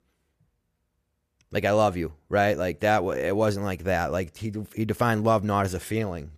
Like, I love you, right? Like, that w- it wasn't like that. Like, he d- he defined love not as a feeling,